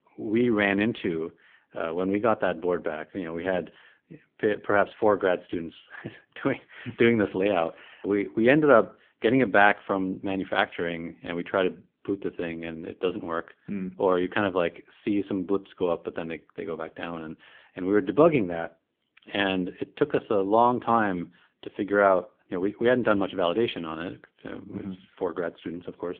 we ran into uh, when we got that board back, you know, we had p- perhaps four grad students doing doing this layout. We we ended up getting it back from manufacturing, and we try to boot the thing, and it doesn't work, mm. or you kind of like see some blips go up, but then they, they go back down, and, and we were debugging that, and it took us a long time to figure out. You know, we we hadn't done much validation on it, uh, mm-hmm. it four grad students, of